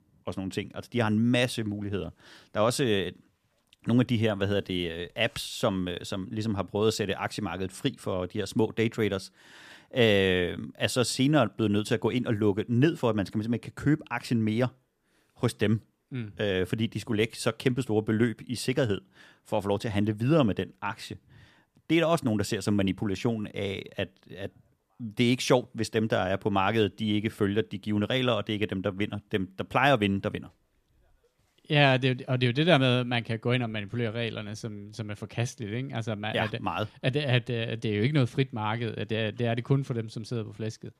og sådan nogle ting. Altså, de har en masse muligheder. Der er også øh, nogle af de her hvad hedder det, apps, som, øh, som ligesom har prøvet at sætte aktiemarkedet fri for de her små daytraders er så senere blevet nødt til at gå ind og lukke ned for, at man simpelthen kan købe aktien mere hos dem, mm. øh, fordi de skulle lægge så kæmpe store beløb i sikkerhed for at få lov til at handle videre med den aktie. Det er der også nogen, der ser som manipulation af, at, at det er ikke sjovt, hvis dem, der er på markedet, de ikke følger de givende regler, og det ikke er ikke dem, der plejer at vinde, der vinder. Ja, det er, og det er jo det der med, at man kan gå ind og manipulere reglerne, som, som er forkasteligt. Det er jo ikke noget frit marked. Det, det er det kun for dem, som sidder på flasket.